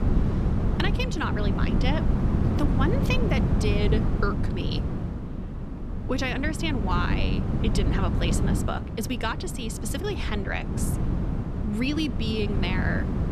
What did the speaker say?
And I came to not really mind it. The one thing that did irk me, which I understand why it didn't have a place in this book, is we got to see specifically Hendrix really being there